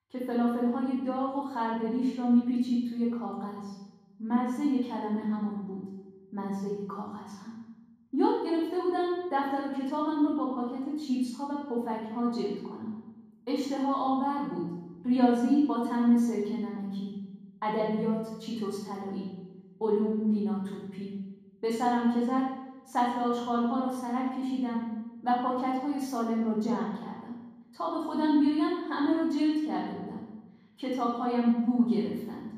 که فلافل داغ و خردلیش را میپیچید توی کاغذ مزه ی کلمه همان بود مزه ی کاغذ هم یاد گرفته بودم دفتر و کتابم را با پاکت چیپس ها و پفک ها جلد کنم اشتها آور بود ریاضی با طعم سرکه نمکی ادبیات چیتوس طلایی علوم لیناتوپی به سرم که زد سطل آشغالها را سرک کشیدم و پاکت سالم را جمع کردم تا به خودم بیایم همه را جلد کرده بودم کتاب بو گرفتند